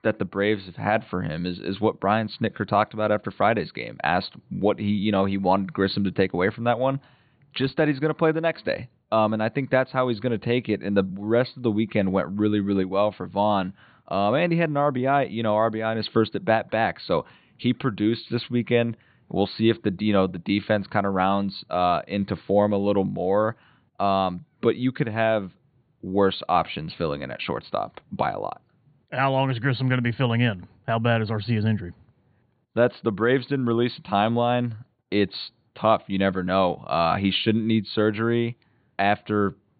that the Braves have had for him is is what Brian Snicker talked about after Friday's game. Asked what he you know he wanted Grissom to take away from that one, just that he's gonna play the next day. Um, and I think that's how he's gonna take it. And the rest of the weekend went really really well for Vaughn. Um, and he had an RBI, you know, RBI in his first at bat back. So he produced this weekend. We'll see if the, you know, the defense kind of rounds uh, into form a little more. Um, but you could have worse options filling in at shortstop by a lot. How long is Grissom going to be filling in? How bad is Garcia's injury? That's the Braves didn't release a timeline. It's tough. You never know. Uh, he shouldn't need surgery after.